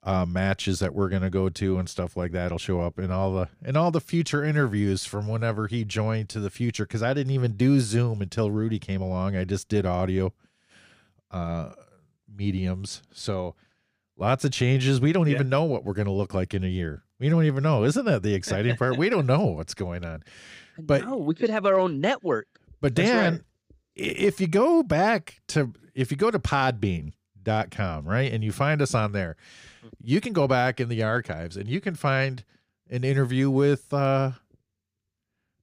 Uh, matches that we're gonna go to and stuff like that will show up in all the in all the future interviews from whenever he joined to the future because I didn't even do Zoom until Rudy came along. I just did audio uh mediums, so lots of changes. We don't yeah. even know what we're gonna look like in a year. We don't even know. Isn't that the exciting part? we don't know what's going on. But no, we could have our own network. But Dan, right. if you go back to if you go to Podbean. Dot com right, and you find us on there. You can go back in the archives, and you can find an interview with uh,